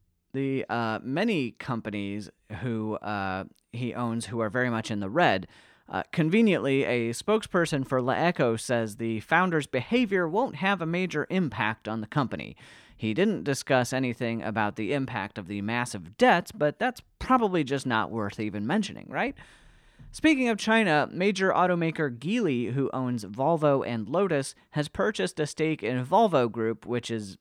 the uh, many companies who uh, he owns who are very much in the red, uh, conveniently a spokesperson for La Echo says the founder's behavior won't have a major impact on the company. He didn't discuss anything about the impact of the massive debts, but that's probably just not worth even mentioning, right? Speaking of China, major automaker Geely, who owns Volvo and Lotus, has purchased a stake in Volvo Group, which is